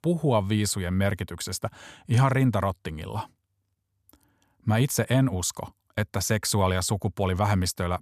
puhua viisujen merkityksestä ihan rintarottingilla. Mä itse en usko, että seksuaali- ja sukupuolivähemmistöillä